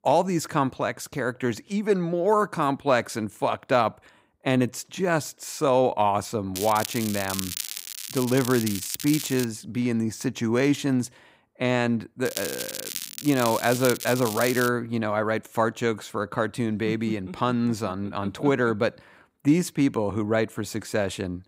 all these complex characters even more complex and fucked up. And it's just so awesome watching them deliver these speeches, be in these situations. And, the, uh, you know, as a, as a writer, you know, I write fart jokes for a cartoon baby and puns on on Twitter, but these people who write for Succession.